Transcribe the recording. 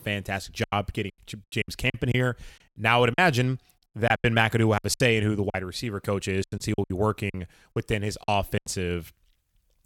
fantastic job getting James Campen here. Now, I would imagine that Ben McAdoo will have a say in who the wide receiver coach is, since he will be working within his offensive